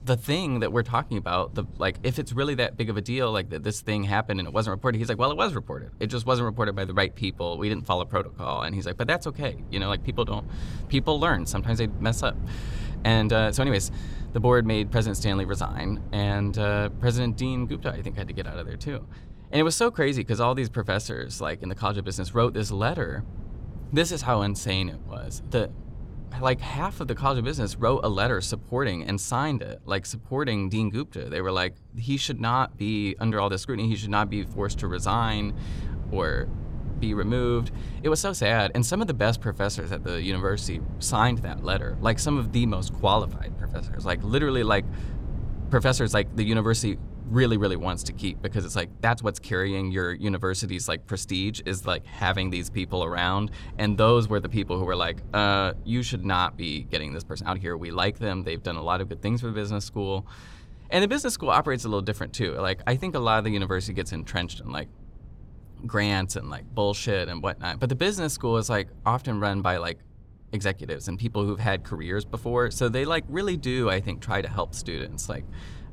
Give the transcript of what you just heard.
the thing that we're talking about the like if it's really that big of a deal like that this thing happened and it wasn't reported he's like well it was reported it just wasn't reported by the right people we didn't follow protocol and he's like but that's okay you know like people don't people learn sometimes they mess up and uh, so anyways the board made president stanley resign and uh, president dean gupta i think had to get out of there too and it was so crazy because all these professors like in the college of business wrote this letter this is how insane it was that like half of the college of business wrote a letter supporting and signed it like supporting dean gupta they were like he should not be under all this scrutiny he should not be forced to resign or be removed it was so sad and some of the best professors at the university signed that letter like some of the most qualified professors like literally like professors like the university really really wants to keep because it's like that's what's carrying your university's like prestige is like having these people around and those were the people who were like uh you should not be getting this person out of here we like them they've done a lot of good things for business school and the business school operates a little different too like i think a lot of the university gets entrenched in like grants and like bullshit and whatnot but the business school is like often run by like executives and people who've had careers before so they like really do i think try to help students like